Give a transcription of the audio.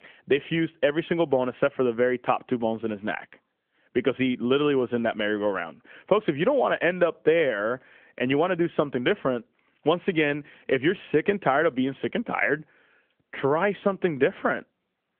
They fused every single bone except for the very top two bones in his neck, because he literally was in that merry-go-round. Folks, if you don't want to end up there and you want to do something different, once again, if you're sick and tired of being sick and tired, try something different.